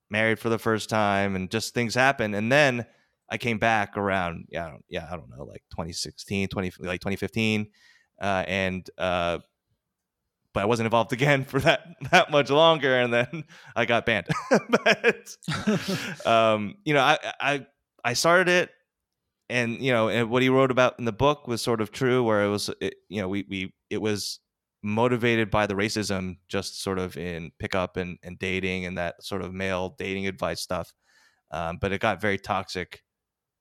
Married for the first time, and just things happened, and then I came back around. Yeah, I don't, yeah, I don't know, like 2016, 20, like 2015, uh, and uh, but I wasn't involved again for that that much longer. And then I got banned. but um, you know, I I I started it, and you know, and what he wrote about in the book was sort of true. Where it was, it, you know, we we it was motivated by the racism just sort of in pickup and, and dating and that sort of male dating advice stuff. Um, but it got very toxic uh